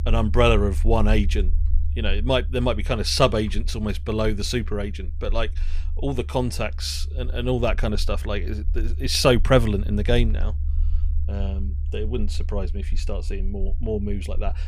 an umbrella of one agent, you know, it might there might be kind of sub agents almost below the super agent, but like all the contacts and, and all that kind of stuff, like is, is so prevalent in the game now. Um, that it wouldn't surprise me if you start seeing more more moves like that.